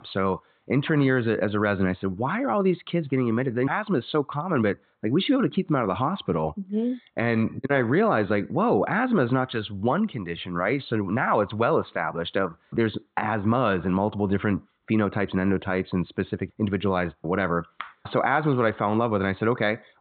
So, intern years as a resident, I said, "Why are all these kids getting admitted? Then asthma is so common, but like we should be able to keep them out of the hospital." Mm-hmm. And then I realized, like, "Whoa, asthma is not just one condition, right?" So now it's well established. There's asthmas and multiple different phenotypes and endotypes and specific individualized whatever. So asthma is what I fell in love with, and I said, "Okay,